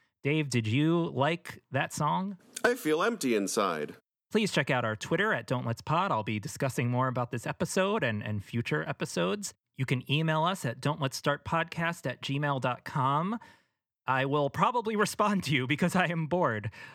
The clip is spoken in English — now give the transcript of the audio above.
Dave, did you like that song? I feel empty inside. Please check out our Twitter at Don't Let's Pod. I'll be discussing more about this episode and, and future episodes. You can email us at don'tletstartpodcast at gmail.com. I will probably respond to you because I am bored,